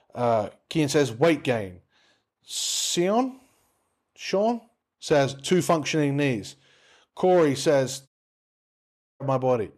uh, Kean says weight gain. Sion, Sean says two functioning knees. Corey says take of my body.